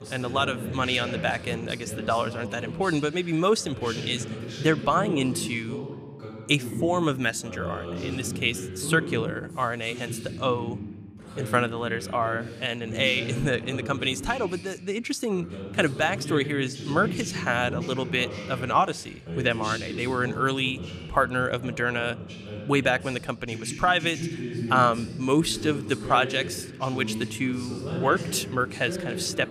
and a lot of money on the back end, I guess the dollars aren't that important, but maybe most important is they're buying into a form of messenger RNA, in this case, circular RNA, hence the O in front of the letters R and an A in the in the company's title. But the, the interesting kind of backstory here is Merck has had a little bit of an odyssey with mRNA. They were an early partner of Moderna way back when the company was private. Um, most of the projects on which the two worked, Merck has kind of